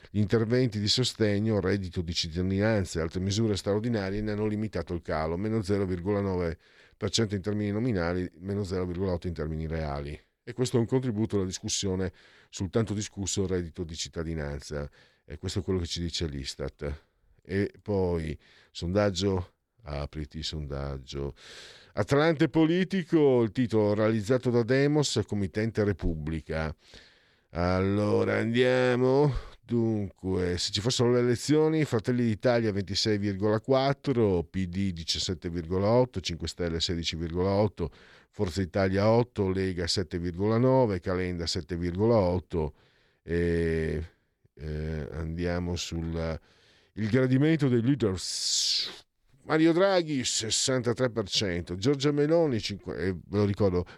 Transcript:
Interventi di sostegno, reddito di cittadinanza e altre misure straordinarie ne hanno limitato il calo. Meno 0,9% in termini nominali, meno 0,8% in termini reali. E questo è un contributo alla discussione sul tanto discusso reddito di cittadinanza. E questo è quello che ci dice l'Istat. E poi, sondaggio? Apriti, sondaggio. Atlante politico, il titolo realizzato da Demos, comitente Repubblica. Allora, andiamo... Dunque, se ci fossero le elezioni, Fratelli d'Italia 26,4, PD 17,8, 5 Stelle 16,8, Forza Italia 8, Lega 7,9, Calenda 7,8 e eh, andiamo sul il gradimento dei leader. Mario Draghi 63%, Giorgia